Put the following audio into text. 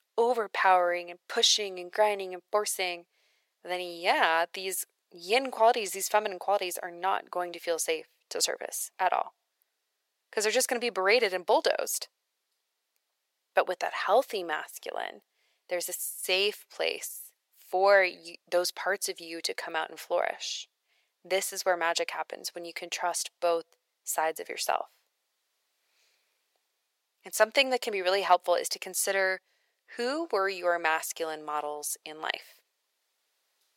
overpowering and pushing and grinding and forcing, then yeah, these yin qualities, these feminine qualities are not going to feel safe to service at all. Cause they're just going to be berated and bulldozed. But with that healthy masculine, there's a safe place for you, those parts of you to come out and flourish. This is where magic happens when you can trust both sides of yourself. And something that can be really helpful is to consider who were your masculine models in life?